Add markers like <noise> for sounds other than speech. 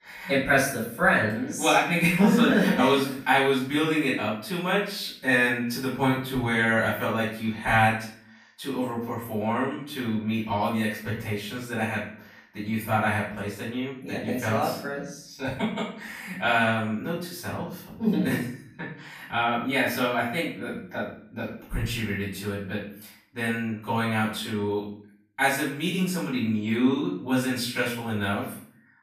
impress the friends. Well, I think also <laughs> I was I was building it up too much, and to the point to where I felt like you had to overperform to meet all the expectations that I had that you thought I had placed on you. Yeah, that thanks you felt. a lot, Chris. So, <laughs> um, note to self. <laughs> <laughs> um, yeah, so I think that, that that contributed to it, but then going out to. As if meeting somebody new wasn't stressful enough,